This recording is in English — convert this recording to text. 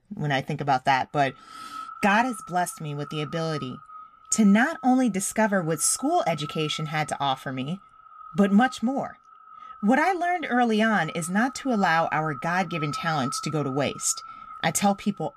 when I think about that. But God has blessed me with the ability to not only discover what school education had to offer me, but much more. What I learned early on is not to allow our God given talents to go to waste. I tell people